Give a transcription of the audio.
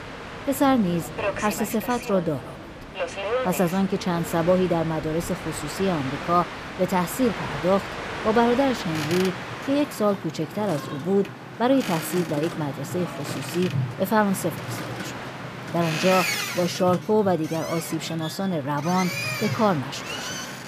پسر نیز هر سه صفت را دارا بود پس از آنکه چند سباهی در مدارس خصوصی آمریکا به تحصیل پرداخت با برادرش هنری که یک سال کوچکتر از او بود برای تحصیل در یک مدرسه خصوصی به فرانسه فرستاده شد در آنجا با شارکو و دیگر آسیب شناسان روان به کار مشغول شدند